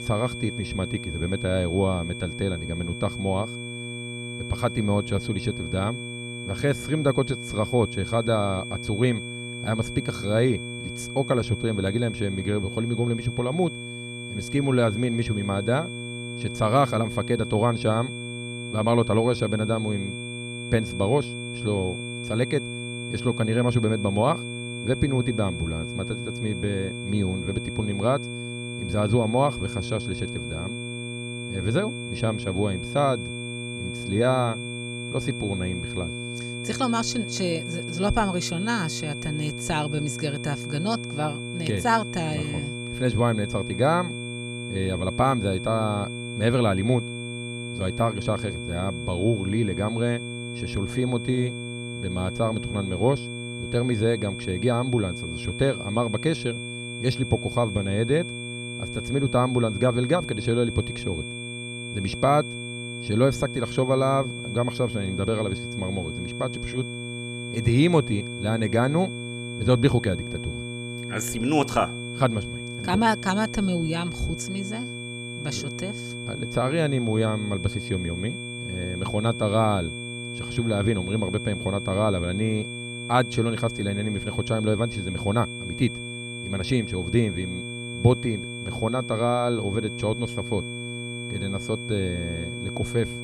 צרחתי את נשמתי, כי זה באמת היה אירוע מטלטל, אני גם מנותח מוח, ופחדתי מאוד שעשו לי שטף דם. ואחרי 20 דקות של צרחות, שאחד העצורים היה מספיק אחראי לצעוק על השוטרים ולהגיד להם שהם יכולים לגרום למישהו פה למות, הם הסכימו להזמין מישהו ממד"א, שצרח על המפקד התורן שם, ואמר לו, אתה לא רואה שהבן אדם הוא עם פנס בראש, יש לו צלקת, יש לו כנראה משהו באמת במוח. ופינו אותי באמבולנס, מתאתי את עצמי במיון ובטיפול נמרץ, עם זעזוע מוח וחשש לשתף דם, וזהו, משם שבוע עם סעד, עם צליעה, לא סיפור נעים בכלל. צריך לומר שזו ש... ש... לא הפעם הראשונה שאתה נעצר במסגרת ההפגנות, כבר נעצרת. כן, נכון, א... לפני שבועיים נעצרתי גם, אבל הפעם זה הייתה, מעבר לאלימות, זו הייתה הרגשה אחרת, זה היה ברור לי לגמרי ששולפים אותי במעצר מתוכנן מראש. יותר מזה, גם כשהגיע אמבולנס, אז השוטר אמר בקשר, יש לי פה כוכב בניידת, אז תצמידו את האמבולנס גב אל גב כדי שלא יהיה לי פה תקשורת. זה משפט שלא הפסקתי לחשוב עליו, גם עכשיו כשאני מדבר עליו יש לי צמרמורת. זה משפט שפשוט הדהים אותי לאן הגענו, וזה עוד בלי חוקי הדיקטטורה. אז סימנו אותך. חד משמעי. כמה, כמה אתה מאוים חוץ מזה, בשוטף? לצערי, אני מאוים על בסיס יומיומי. מכונת הרעל, שחשוב להבין, אומרים הרבה פעמים מכונת הרעל, אבל אני... עד שלא נכנסתי לעניינים לפני חודשיים, לא הבנתי שזו מכונה אמיתית, עם אנשים שעובדים ועם בוטים. מכונת הרעל עובדת שעות נוספות כדי לנסות אה, לכופף